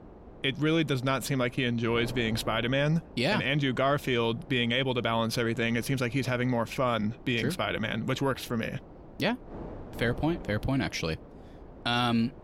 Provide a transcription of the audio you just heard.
it really does not seem like he enjoys being spider-man yeah. and andrew garfield being able to balance everything it seems like he's having more fun being True. spider-man which works for me yeah fair point fair point actually um,